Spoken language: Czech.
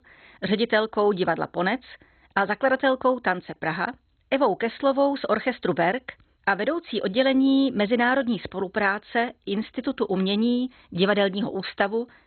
ředitelkou divadla Ponec a zakladatelkou Tance Praha, Evou Keslovou z orchestru Berg a vedoucí oddělení Mezinárodní spolupráce Institutu umění divadelního ústavu